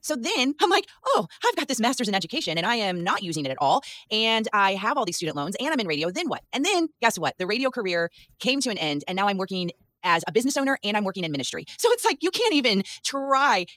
So then I'm like, oh, I've got this master's in education and I am not using it at all. And I have all these student loans and I'm in radio. Then what? And then guess what? The radio career came to an end. And now I'm working as a business owner and I'm working in ministry. So it's like, you can't even try